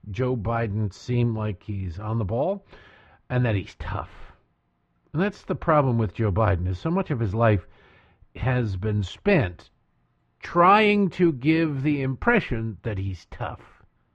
Joe Biden seem like he's on the ball and that he's tough. And that's the problem with Joe Biden is so much of his life has been spent trying to give the impression that he's tough,